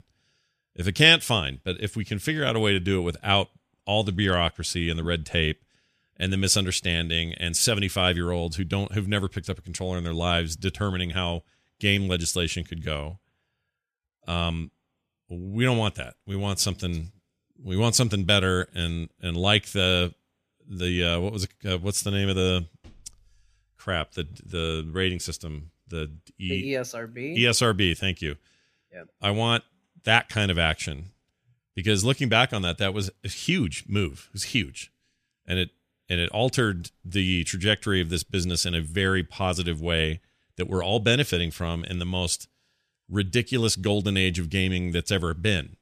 If it can't find, but if we can figure out a way to do it without all the bureaucracy and the red tape and the misunderstanding and 75 year olds who don't have never picked up a controller in their lives determining how game legislation could go, um, we don't want that. We want something. We want something better and and like the the uh, what was it, uh, what's the name of the crap the the rating system the, e- the ESRB ESRB thank you yeah i want that kind of action because looking back on that that was a huge move it was huge and it and it altered the trajectory of this business in a very positive way that we're all benefiting from in the most ridiculous golden age of gaming that's ever been